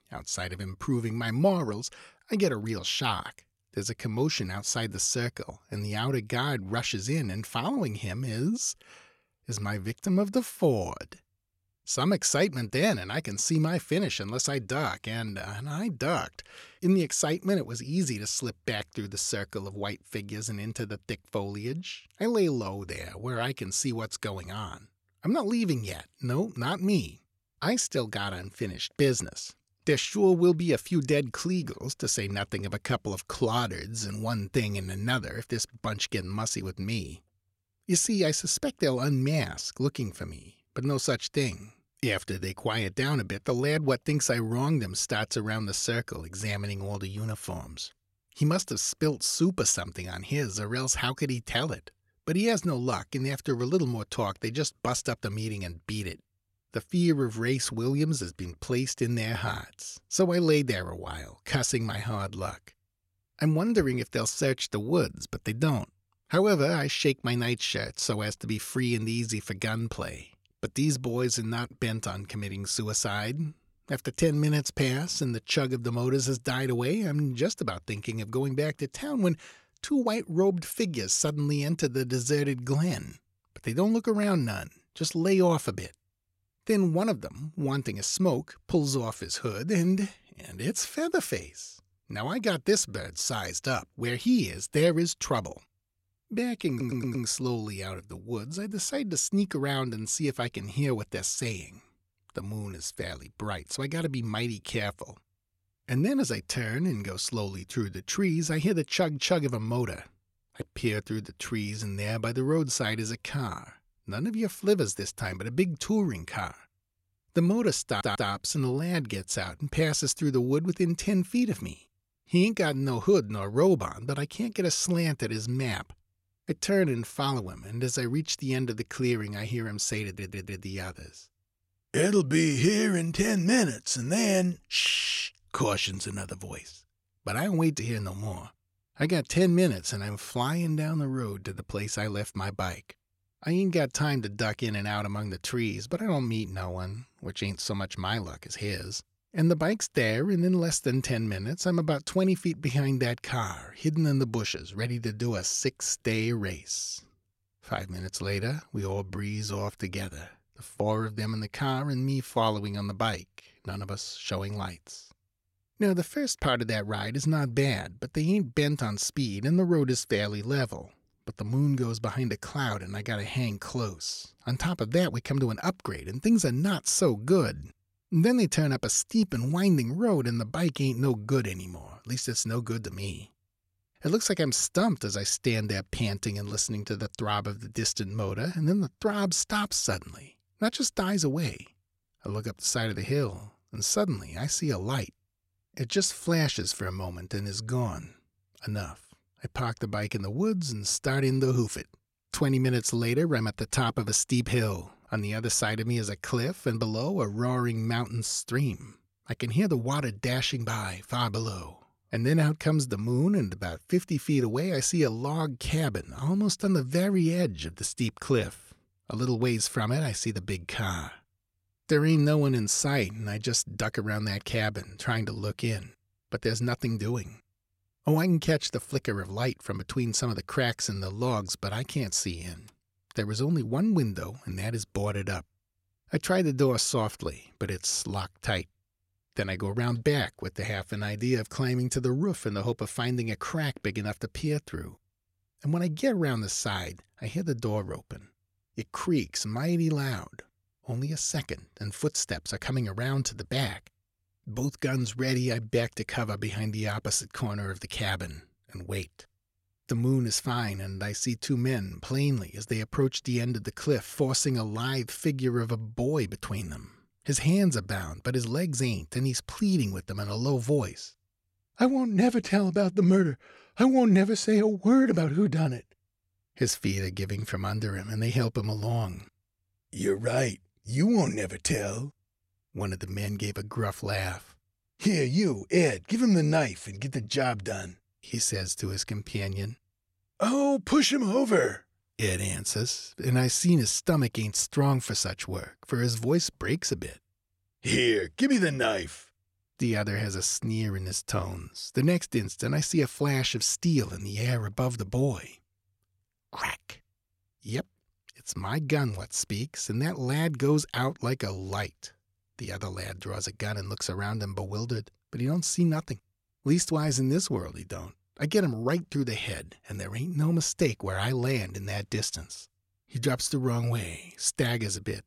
outside of improving my morals, I get a real shock. There's a commotion outside the circle, and the outer guard rushes in, and following him is-is my victim of the Ford some excitement then, and i can see my finish unless i duck, and uh, and i ducked. in the excitement it was easy to slip back through the circle of white figures and into the thick foliage. i lay low there, where i can see what's going on. i'm not leaving yet. no, nope, not me. i still got unfinished business. there sure will be a few dead klegels, to say nothing of a couple of cloddards and one thing and another, if this bunch get mussy with me. you see, i suspect they'll unmask, looking for me. but no such thing. After they quiet down a bit, the lad what thinks I wronged them starts around the circle examining all the uniforms. He must have spilt soup or something on his, or else how could he tell it? But he has no luck, and after a little more talk they just bust up the meeting and beat it. The fear of Race Williams has been placed in their hearts, so I lay there a while, cussing my hard luck. I'm wondering if they'll search the woods, but they don't. However, I shake my nightshirt so as to be free and easy for gunplay. But these boys are not bent on committing suicide. After ten minutes pass and the chug of the motors has died away, I'm just about thinking of going back to town when two white robed figures suddenly enter the deserted glen, but they don't look around none, just lay off a bit. Then one of them, wanting a smoke, pulls off his hood, and-and it's Featherface! Now I got this bird sized up; where he is, there is trouble. Backing slowly out of the woods, I decide to sneak around and see if I can hear what they're saying. The moon is fairly bright, so I gotta be mighty careful. And then, as I turn and go slowly through the trees, I hear the chug chug of a motor. I peer through the trees and there by the roadside is a car-none of your flivvers this time, but a big touring car. The motor stops and a lad gets out and passes through the wood within ten feet of me. He ain't got no hood nor robe on, but I can't get a slant at his map. I turn and follow him, and as I reach the end of the clearing I hear him say to the others, It'll be here in ten minutes, and then Shh cautions another voice. But I don't wait to hear no more. I got ten minutes and I'm flying down the road to the place I left my bike. I ain't got time to duck in and out among the trees, but I don't meet no one, which ain't so much my luck as his. And the bike's there, and in less than 10 minutes, I'm about 20 feet behind that car, hidden in the bushes, ready to do a six day race. Five minutes later, we all breeze off together, the four of them in the car and me following on the bike, none of us showing lights. Now, the first part of that ride is not bad, but they ain't bent on speed and the road is fairly level. But the moon goes behind a cloud, and I gotta hang close. On top of that, we come to an upgrade, and things are not so good. And then they turn up a steep and winding road and the bike ain't no good anymore. At least it's no good to me. It looks like I'm stumped as I stand there panting and listening to the throb of the distant motor and then the throb stops suddenly. Not just dies away. I look up the side of the hill and suddenly I see a light. It just flashes for a moment and is gone. Enough. I park the bike in the woods and start in the hoof it. Twenty minutes later I'm at the top of a steep hill. On the other side of me is a cliff, and below a roaring mountain stream. I can hear the water dashing by, far below. And then out comes the moon, and about fifty feet away I see a log cabin, almost on the very edge of the steep cliff. A little ways from it I see the big car. There ain't no one in sight, and I just duck around that cabin, trying to look in. But there's nothing doing. Oh, I can catch the flicker of light from between some of the cracks in the logs, but I can't see in there is only one window, and that is boarded up. i try the door softly, but it's locked tight. then i go around back, with the half an idea of climbing to the roof in the hope of finding a crack big enough to peer through. and when i get around the side i hear the door open. it creaks mighty loud. only a second, and footsteps are coming around to the back. both guns ready, i back to cover behind the opposite corner of the cabin and wait. The moon is fine, and I see two men plainly as they approach the end of the cliff, forcing a lithe figure of a boy between them. His hands are bound, but his legs ain't, and he's pleading with them in a low voice. I won't never tell about the murder. I won't never say a word about who done it. His feet are giving from under him, and they help him along. You're right. You won't never tell. One of the men gave a gruff laugh. Here, you, Ed, give him the knife and get the job done he says to his companion. "oh, push him over," ed answers, and i seen his stomach ain't strong for such work, for his voice breaks a bit. "here, gimme the knife." the other has a sneer in his tones. the next instant i see a flash of steel in the air above the boy. crack! yep, it's my gun what speaks, and that lad goes out like a light. the other lad draws a gun and looks around him bewildered, but he don't see nothing leastwise in this world he don't i get him right through the head and there ain't no mistake where i land in that distance he drops the wrong way staggers a bit